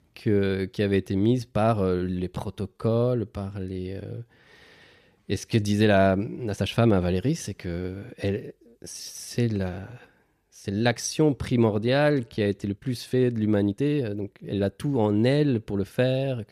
Que, qui avait été mise par euh, les protocoles, par les... Euh... Et ce que disait la, la sage-femme à Valérie, c'est que elle, c'est, la, c'est l'action primordiale qui a été le plus fait de l'humanité, euh, donc elle a tout en elle pour le faire,